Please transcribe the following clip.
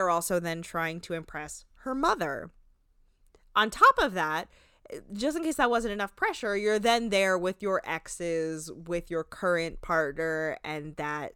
also then trying to impress her mother. On top of that, just in case that wasn't enough pressure, you're then there with your exes, with your current partner, and that